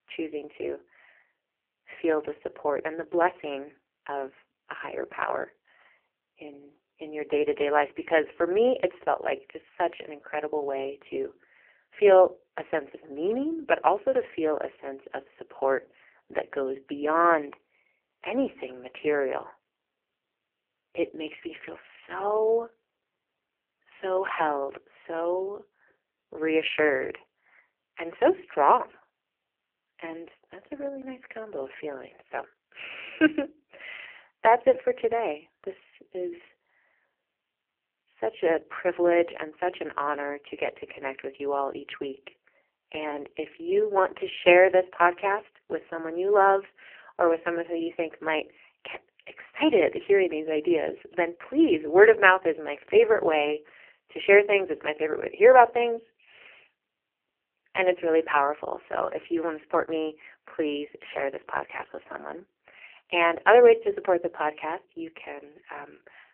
choosing to feel the support and the blessing of a higher power in in your day-to-day life because for me, it's felt like just such an incredible way to feel a sense of meaning but also to feel a sense of support. That goes beyond anything material. It makes me feel so, so held, so reassured, and so strong. And that's a really nice combo of feelings. So that's it for today. This is such a privilege and such an honor to get to connect with you all each week and if you want to share this podcast with someone you love or with someone who you think might get excited hearing these ideas then please word of mouth is my favorite way to share things it's my favorite way to hear about things and it's really powerful so if you want to support me please share this podcast with someone and other ways to support the podcast you can um,